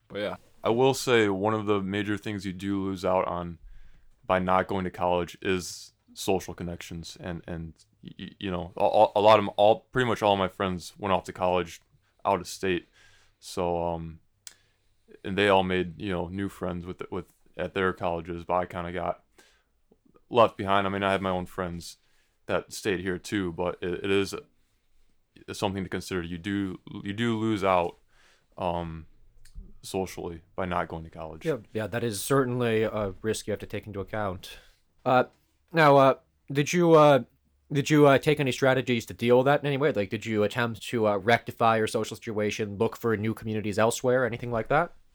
but yeah, I will say one of the major things you do lose out on by not going to college is. Social connections and and you know a lot of them, all pretty much all of my friends went off to college, out of state, so um, and they all made you know new friends with with at their colleges, but I kind of got left behind. I mean, I had my own friends that stayed here too, but it, it is a, something to consider. You do you do lose out, um, socially by not going to college. Yeah, yeah, that is certainly a risk you have to take into account. Uh. Now, uh, did you uh, did you uh, take any strategies to deal with that in any way? Like, did you attempt to uh, rectify your social situation, look for new communities elsewhere, anything like that?